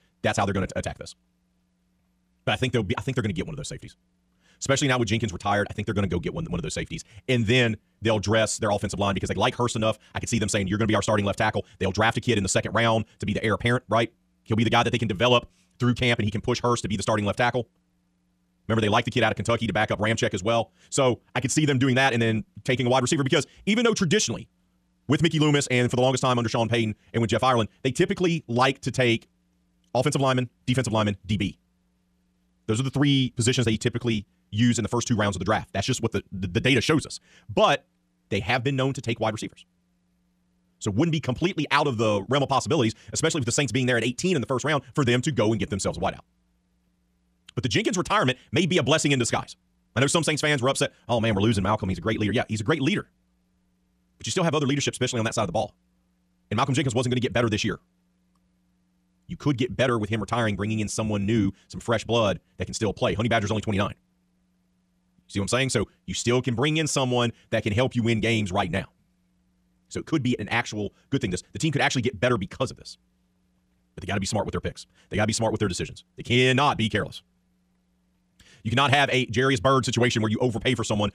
that's how they're going to attack this, but I think they'll be. I think they're going to get one of those safeties, especially now with Jenkins retired. I think they're going to go get one, one of those safeties, and then they'll dress their offensive line because they like Hearst enough. I could see them saying, "You're going to be our starting left tackle." They'll draft a kid in the second round to be the heir apparent. Right? He'll be the guy that they can develop through camp, and he can push Hearst to be the starting left tackle remember they like the kid out of kentucky to back up Ramchek as well so i could see them doing that and then taking a wide receiver because even though traditionally with mickey loomis and for the longest time under sean payton and with jeff ireland they typically like to take offensive lineman defensive lineman db those are the three positions that you typically use in the first two rounds of the draft that's just what the, the, the data shows us but they have been known to take wide receivers. So wouldn't be completely out of the realm of possibilities, especially with the Saints being there at 18 in the first round for them to go and get themselves a wideout. But the Jenkins retirement may be a blessing in disguise. I know some Saints fans were upset, "Oh man, we're losing Malcolm, he's a great leader." Yeah, he's a great leader. But you still have other leadership especially on that side of the ball and Malcolm Jenkins wasn't going to get better this year. You could get better with him retiring, bringing in someone new, some fresh blood that can still play. Honey Badger's only 29. You see what I'm saying? So you still can bring in someone that can help you win games right now. So it could be an actual good thing this. The team could actually get better because of this. But they got to be smart with their picks. They got to be smart with their decisions. They cannot be careless. You cannot have a Jarius Bird situation where you overpay for someone